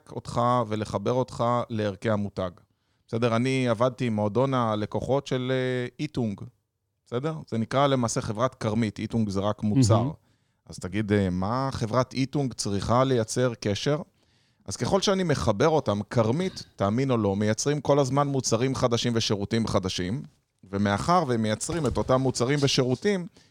אותך ולחבר אותך לערכי המותג. בסדר, אני עבדתי עם מועדון הלקוחות של איטונג. בסדר? זה נקרא למעשה חברת כרמית, איטונג זה רק מוצר. Mm-hmm. אז תגיד, מה חברת איטונג צריכה לייצר קשר? אז ככל שאני מחבר אותם, כרמית, תאמין או לא, מייצרים כל הזמן מוצרים חדשים ושירותים חדשים, ומאחר ומייצרים את אותם מוצרים ושירותים,